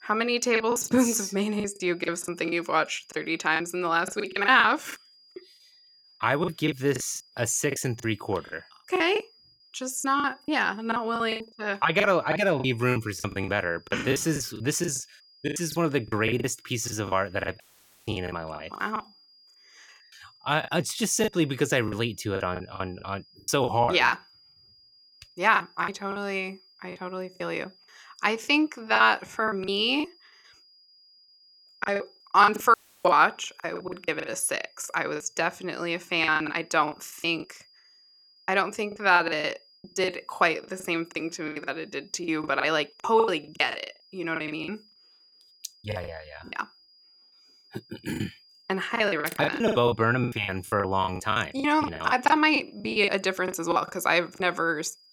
how many tablespoons this... of mayonnaise do you give something you've watched 30 times in the last week and a half i would give this a six and three quarter okay just not yeah not willing to i gotta i gotta leave room for something better but this is this is this is one of the greatest pieces of art that i've seen in my life wow uh, it's just simply because I relate to it on on on so hard, yeah yeah, i totally I totally feel you, I think that for me i on first watch, I would give it a six, I was definitely a fan, i don't think I don't think that it did quite the same thing to me that it did to you, but I like totally get it, you know what I mean, yeah, yeah, yeah, yeah. And highly recommend. I've been a Bo Burnham fan for a long time. You know, you know? I, that might be a difference as well because I've never,